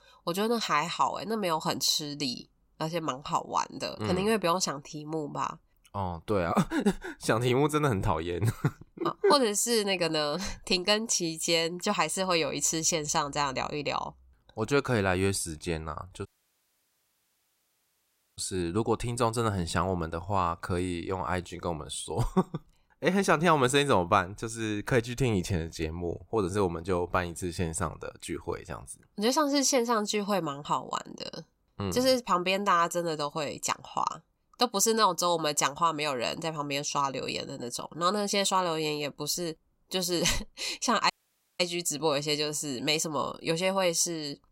，我觉得那还好诶、欸，那没有很吃力，而且蛮好玩的、嗯，可能因为不用想题目吧。哦，对啊，想题目真的很讨厌 、哦。或者是那个呢？停更期间就还是会有一次线上这样聊一聊，我觉得可以来约时间啊。就是如果听众真的很想我们的话，可以用 I G 跟我们说。哎、欸，很想听我们声音怎么办？就是可以去听以前的节目，或者是我们就办一次线上的聚会这样子。我觉得上次线上聚会蛮好玩的，嗯，就是旁边大家真的都会讲话，都不是那种只有我们讲话，没有人在旁边刷留言的那种。然后那些刷留言也不是，就是像 IG 直播，有些就是没什么，有些会是